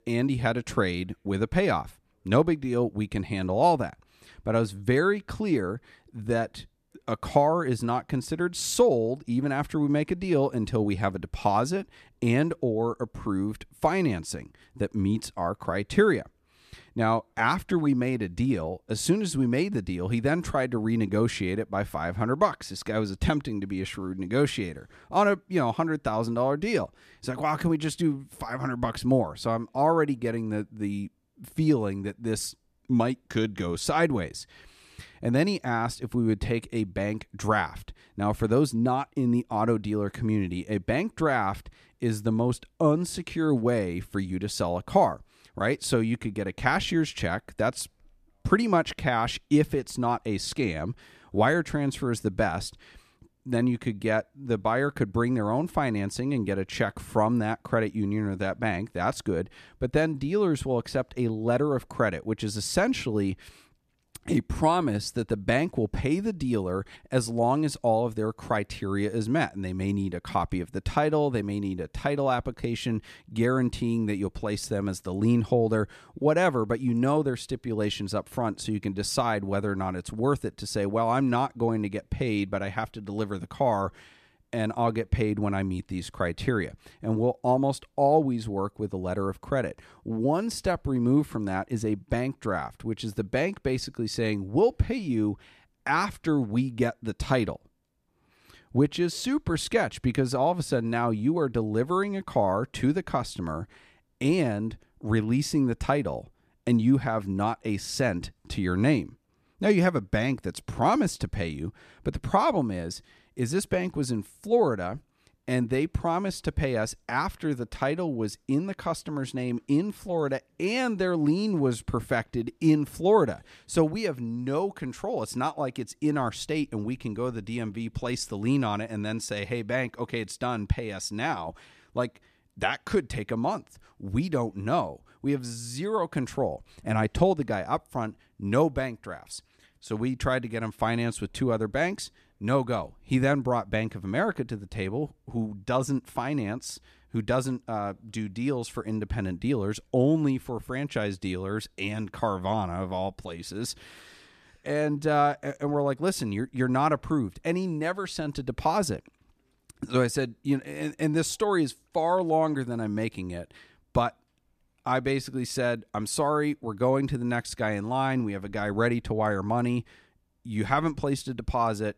and he had a trade with a payoff. No big deal. We can handle all that. But I was very clear that. A car is not considered sold even after we make a deal until we have a deposit and/or approved financing that meets our criteria. Now, after we made a deal, as soon as we made the deal, he then tried to renegotiate it by five hundred bucks. This guy was attempting to be a shrewd negotiator on a you know hundred thousand dollar deal. He's like, "Well, how can we just do five hundred bucks more?" So I'm already getting the the feeling that this might could go sideways and then he asked if we would take a bank draft now for those not in the auto dealer community a bank draft is the most unsecure way for you to sell a car right so you could get a cashier's check that's pretty much cash if it's not a scam wire transfer is the best then you could get the buyer could bring their own financing and get a check from that credit union or that bank that's good but then dealers will accept a letter of credit which is essentially a promise that the bank will pay the dealer as long as all of their criteria is met. And they may need a copy of the title, they may need a title application guaranteeing that you'll place them as the lien holder, whatever, but you know their stipulations up front, so you can decide whether or not it's worth it to say, Well, I'm not going to get paid, but I have to deliver the car. And I'll get paid when I meet these criteria. And we'll almost always work with a letter of credit. One step removed from that is a bank draft, which is the bank basically saying, we'll pay you after we get the title, which is super sketch because all of a sudden now you are delivering a car to the customer and releasing the title, and you have not a cent to your name. Now you have a bank that's promised to pay you, but the problem is. Is this bank was in Florida and they promised to pay us after the title was in the customer's name in Florida and their lien was perfected in Florida. So we have no control. It's not like it's in our state and we can go to the DMV, place the lien on it, and then say, hey, bank, okay, it's done, pay us now. Like that could take a month. We don't know. We have zero control. And I told the guy up front, no bank drafts. So we tried to get him financed with two other banks. No go. He then brought Bank of America to the table, who doesn't finance, who doesn't uh, do deals for independent dealers, only for franchise dealers and Carvana of all places. And uh, and we're like, listen, you're you're not approved. And he never sent a deposit. So I said, you know, and, and this story is far longer than I'm making it, but I basically said, I'm sorry, we're going to the next guy in line. We have a guy ready to wire money. You haven't placed a deposit.